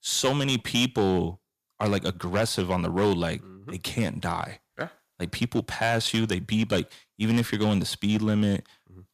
so many people are like aggressive on the road like mm-hmm. they can't die yeah. like people pass you they be like even if you're going the speed limit